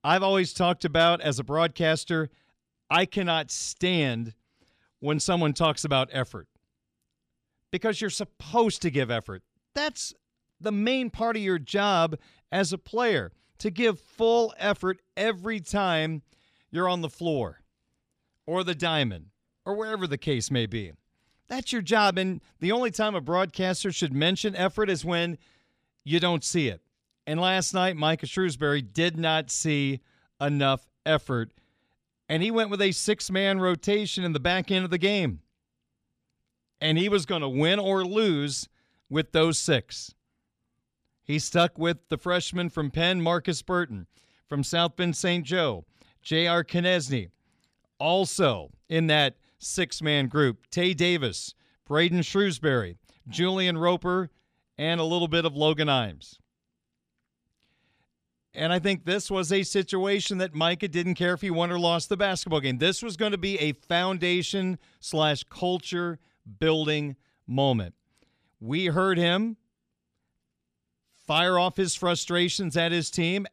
I've always talked about as a broadcaster, I cannot stand when someone talks about effort because you're supposed to give effort. That's the main part of your job as a player to give full effort every time you're on the floor or the diamond or wherever the case may be. That's your job. And the only time a broadcaster should mention effort is when you don't see it. And last night, Micah Shrewsbury did not see enough effort. And he went with a six man rotation in the back end of the game. And he was going to win or lose with those six. He stuck with the freshman from Penn, Marcus Burton from South Bend St. Joe, J.R. Kinesny, also in that six man group. Tay Davis, Braden Shrewsbury, Julian Roper, and a little bit of Logan Imes. And I think this was a situation that Micah didn't care if he won or lost the basketball game. This was going to be a foundation slash culture building moment. We heard him fire off his frustrations at his team